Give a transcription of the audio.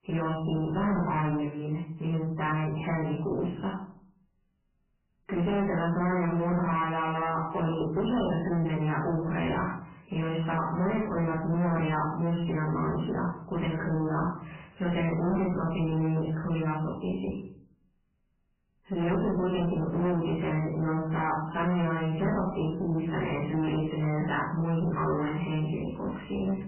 joskin vähän aiemmin, nimittäin helmikuussa. Kyseisellä sarjan murhaajalla oli useita kymmeniä uhreja, joista monet olivat nuoria mustia naisia, kuten Klia, joten uhriprofiiliin Klia sopisi. Löysin kuitenkin uutisen, jossa Samuelin kerrottiin kiistäneen syyllistyneensä muihin alueen henkirikoksiin.